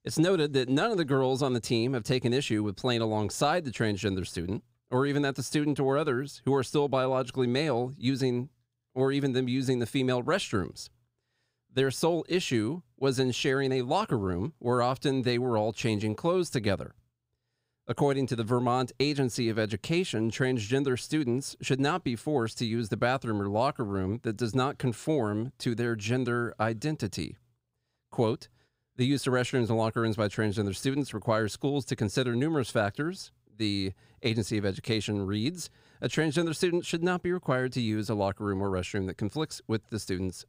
It's noted that none of the girls on the team have taken issue with playing alongside the transgender student, or even that the student or others who are still biologically male using or even them using the female restrooms. Their sole issue was in sharing a locker room where often they were all changing clothes together. According to the Vermont Agency of Education, transgender students should not be forced to use the bathroom or locker room that does not conform to their gender identity. Quote, the use of restrooms and locker rooms by transgender students requires schools to consider numerous factors. The Agency of Education reads, a transgender student should not be required to use a locker room or restroom that conflicts with the student's